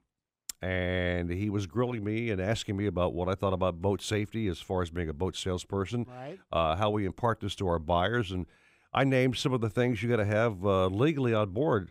and he was grilling me and asking me about what I thought about boat safety as far as being a boat salesperson, right. uh, how we impart this to our buyers. And I named some of the things you got to have uh, legally on board.